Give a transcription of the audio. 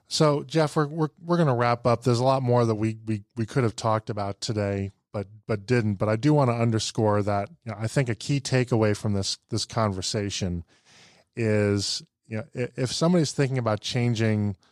So, Jeff, we're we're we're going to wrap up. There's a lot more that we we we could have talked about today but didn't but i do want to underscore that you know, i think a key takeaway from this this conversation is you know if somebody's thinking about changing